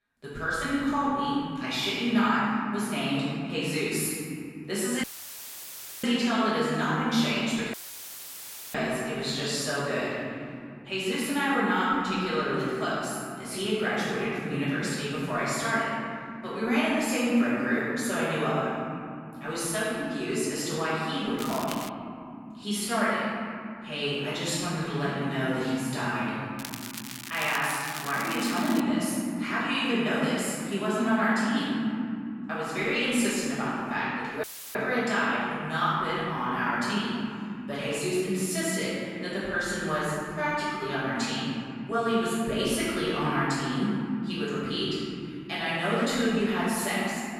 The person who called me, I shit you not, was named Jesus. This is a detail that has not been changed because it was just so good. Jesus and I were not particularly close, as he had graduated from university before I started, but we ran in the same friend group, so I knew of him. I was so confused as to why he would call me. He started, Hey, I just wanted to let you know that he's died. I asked, Why are you telling me this? How do you even know this? He wasn't on our team. I was very insistent about the fact that whoever had died had not been on our team, but Jesus insisted that the person was practically on our team. Well, he was basically on our team, he would repeat, and I know the two of you had sex,